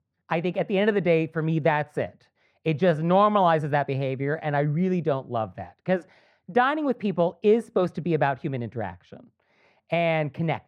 I think at the end of the day, for me, that's it. It just normalizes that behavior, and I really don't love that. Because dining with people is supposed to be about human interaction and